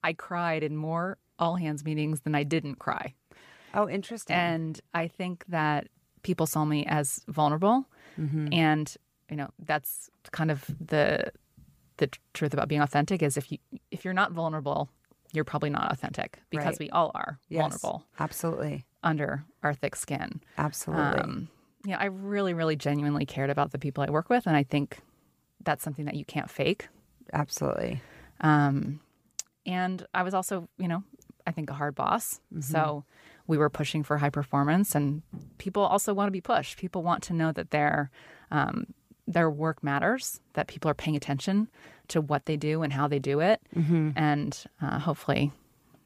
I cried in more all hands meetings than I didn't cry. Oh, interesting. And I think that people saw me as vulnerable mm-hmm. and you know that's kind of the the truth about being authentic is if you if you're not vulnerable you're probably not authentic because right. we all are yes, vulnerable absolutely under our thick skin absolutely um, yeah i really really genuinely cared about the people i work with and i think that's something that you can't fake absolutely um, and i was also you know i think a hard boss mm-hmm. so we were pushing for high performance, and people also want to be pushed. People want to know that their um, their work matters; that people are paying attention to what they do and how they do it. Mm-hmm. And uh, hopefully,